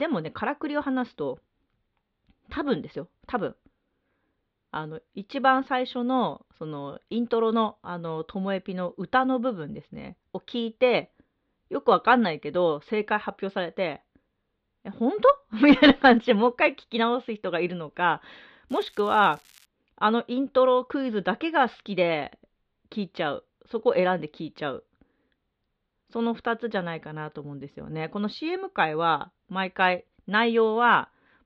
もね、からくりを話すと、多分ですよ。多分。あの、一番最初の、その、イントロの、あの、ともえぴの歌の部分ですね、を聞いて、よくわかんないけど、正解発表されて、え、当みたいな感じで、もう一回聞き直す人がいるのか、もしくは、あの、イントロクイズだけが好きで、聞いちゃう。そこを選んで聞いちゃう。その2つじゃなないかなと思うんですよね。この CM 会は毎回内容は